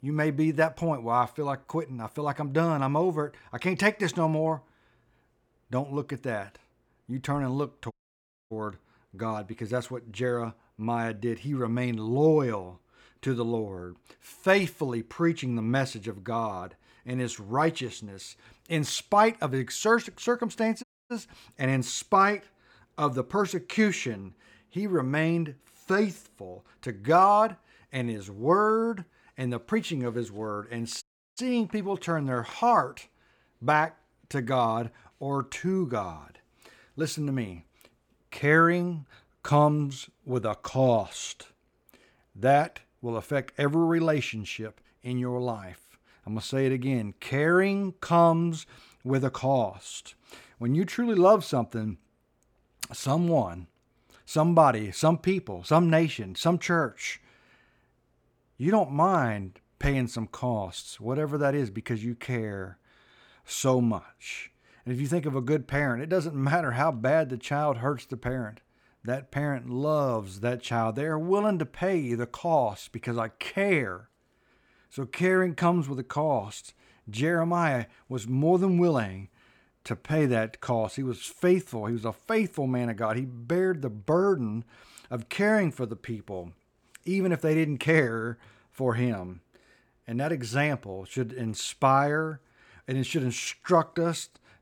You may be at that point where I feel like quitting. I feel like I'm done. I'm over it. I can't take this no more. Don't look at that. You turn and look toward God because that's what Jeremiah did. He remained loyal to the Lord, faithfully preaching the message of God and his righteousness in spite of his circumstances and in spite of the persecution. He remained faithful to God. And his word and the preaching of his word, and seeing people turn their heart back to God or to God. Listen to me caring comes with a cost. That will affect every relationship in your life. I'm gonna say it again caring comes with a cost. When you truly love something, someone, somebody, some people, some nation, some church, you don't mind paying some costs, whatever that is, because you care so much. And if you think of a good parent, it doesn't matter how bad the child hurts the parent. That parent loves that child. They're willing to pay the cost because I care. So caring comes with a cost. Jeremiah was more than willing to pay that cost. He was faithful, he was a faithful man of God. He bared the burden of caring for the people even if they didn't care for him and that example should inspire and it should instruct us